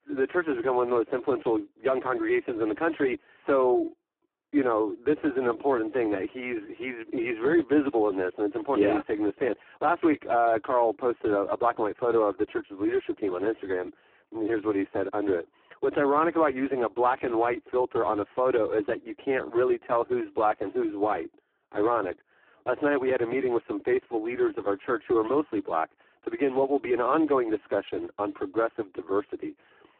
The church has become one of the most influential young congregations in the country. So you know this is an important thing that he's he's he's very visible in this and it's important yeah. that he's taking the stand last week uh, carl posted a, a black and white photo of the church's leadership team on instagram and here's what he said under it what's ironic about using a black and white filter on a photo is that you can't really tell who's black and who's white ironic Last night, we had a meeting with some faithful leaders of our church who are mostly black to begin what will be an ongoing discussion on progressive diversity.